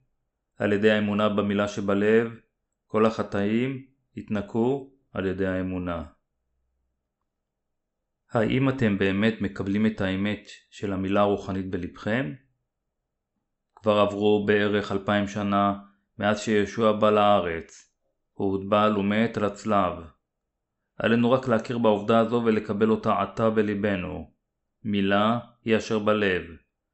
על ידי האמונה במילה שבלב, כל החטאים התנקו על ידי האמונה. האם אתם באמת מקבלים את האמת של המילה הרוחנית בלבכם? כבר עברו בערך אלפיים שנה מאז שישוע בא לארץ. הוא הוטבל ומת על הצלב. עלינו רק להכיר בעובדה הזו ולקבל אותה עתה בלבנו. מילה היא אשר בלב.